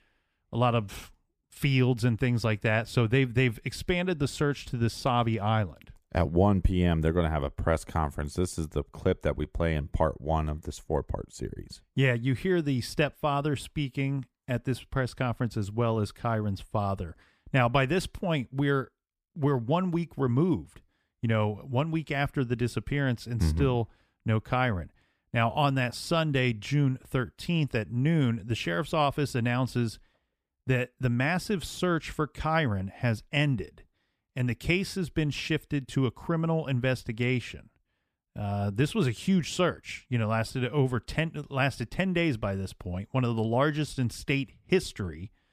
a lot of fields and things like that. So they've they've expanded the search to the Savi Island. At one p.m., they're going to have a press conference. This is the clip that we play in part one of this four-part series. Yeah, you hear the stepfather speaking at this press conference as well as Kyron's father. Now, by this point we're we're one week removed. You know, one week after the disappearance and mm-hmm. still no Kyron. Now, on that Sunday, June 13th at noon, the sheriff's office announces that the massive search for Kyron has ended and the case has been shifted to a criminal investigation. Uh, this was a huge search. you know, lasted over ten lasted ten days by this point, one of the largest in state history.